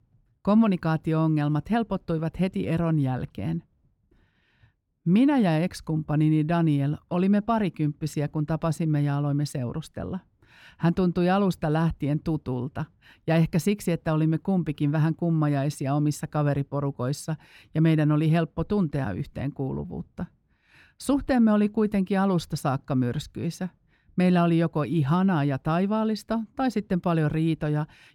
kommunikaatio helpottuivat heti eron jälkeen. Minä ja ex-kumppanini Daniel olimme parikymppisiä, kun tapasimme ja aloimme seurustella. Hän tuntui alusta lähtien tutulta ja ehkä siksi, että olimme kumpikin vähän kummajaisia omissa kaveriporukoissa ja meidän oli helppo tuntea yhteenkuuluvuutta. Suhteemme oli kuitenkin alusta saakka myrskyissä. Meillä oli joko ihanaa ja taivaallista, tai sitten paljon riitoja